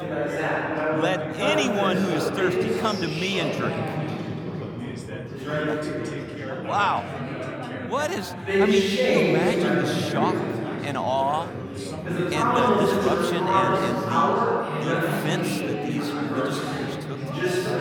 Let anyone who is thirsty come to me and drink. wow. What is, I mean, can you imagine the shock and awe and the disruption and, and the, the offense that these religious leaders took to this?